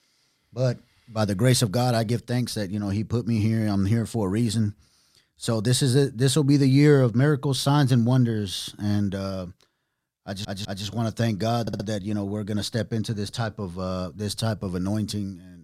but by the grace of God, I give thanks that you know He put me here. I'm here for a reason. So this, is it. this will be the year of miracles, signs and wonders and uh, I just want to thank God that you know we're going to step into this type of uh, this type of anointing and,